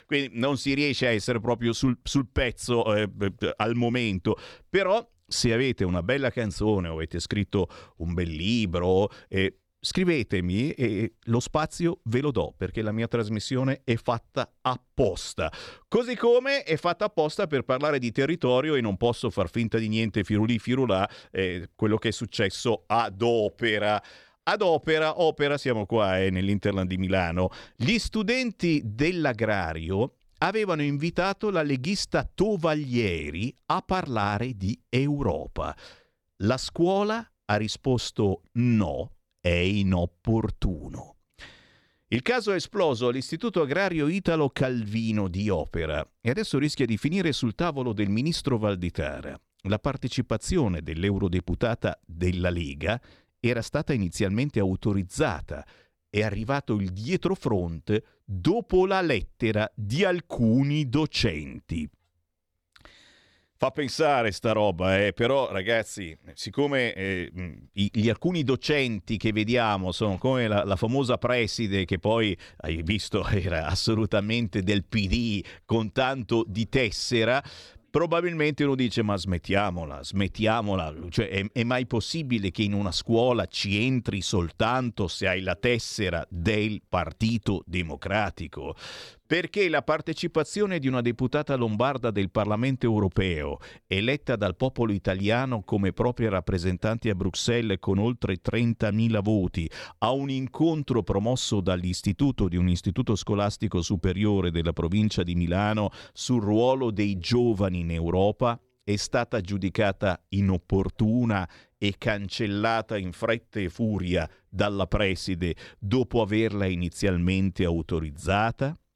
Quindi non si riesce a essere proprio sul, sul pezzo eh, al momento. però. Se avete una bella canzone o avete scritto un bel libro. Eh, scrivetemi e lo spazio ve lo do, perché la mia trasmissione è fatta apposta. Così come è fatta apposta per parlare di territorio e non posso far finta di niente firulì Firulà eh, quello che è successo ad opera. Ad opera, opera, siamo qua eh, nell'interland di Milano. Gli studenti dell'agrario avevano invitato la leghista Tovaglieri a parlare di Europa. La scuola ha risposto no, è inopportuno. Il caso è esploso all'Istituto Agrario Italo Calvino di Opera e adesso rischia di finire sul tavolo del Ministro Valditara. La partecipazione dell'Eurodeputata della Lega era stata inizialmente autorizzata è arrivato il dietro dopo la lettera di alcuni docenti. Fa pensare sta roba, eh. però ragazzi, siccome eh, i, gli alcuni docenti che vediamo sono come la, la famosa preside, che poi, hai visto, era assolutamente del PD con tanto di tessera... Probabilmente uno dice ma smettiamola, smettiamola, cioè è, è mai possibile che in una scuola ci entri soltanto se hai la tessera del Partito Democratico? Perché la partecipazione di una deputata lombarda del Parlamento europeo, eletta dal popolo italiano come proprie rappresentanti a Bruxelles con oltre 30.000 voti, a un incontro promosso dall'istituto di un istituto scolastico superiore della provincia di Milano sul ruolo dei giovani in Europa, è stata giudicata inopportuna e cancellata in fretta e furia dalla preside dopo averla inizialmente autorizzata?